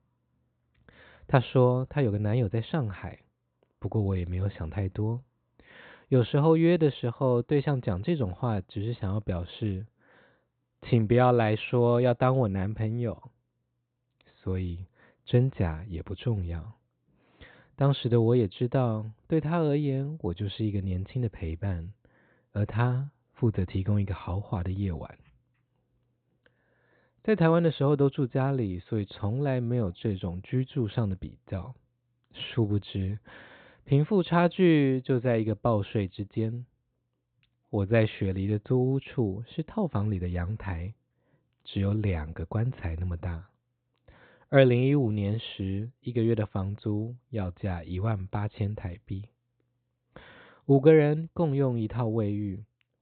。他说他有个男友在上海，不过我也没有想太多。有时候约的时候，对象讲这种话，只是想要表示，请不要来说要当我男朋友，所以真假也不重要。当时的我也知道，对他而言，我就是一个年轻的陪伴，而他负责提供一个豪华的夜晚。在台湾的时候都住家里，所以从来没有这种居住上的比较。殊不知。贫富差距就在一个报税之间。我在雪梨的租屋处是套房里的阳台，只有两个棺材那么大。二零一五年时，一个月的房租要价一万八千台币，五个人共用一套卫浴。